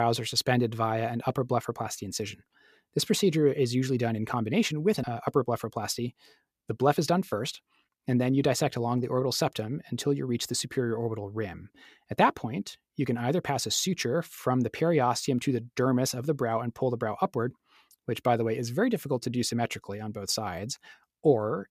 are suspended via an upper blepharoplasty incision. This procedure is usually done in combination with an upper blepharoplasty. The bleph is done first, and then you dissect along the orbital septum until you reach the superior orbital rim. At that point, you can either pass a suture from the periosteum to the dermis of the brow and pull the brow upward which by the way is very difficult to do symmetrically on both sides or